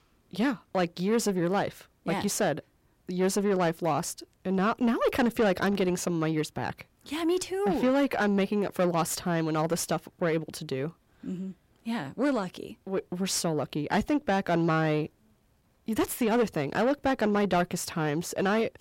Yeah, like years of your life, yeah. like you said, years of your life lost, and now now I kind of feel like I'm getting some of my years back. Yeah, me too. I feel like I'm making up for lost time when all this stuff we're able to do. Mm-hmm. Yeah, we're lucky. We're so lucky. I think back on my, that's the other thing. I look back on my darkest times, and I,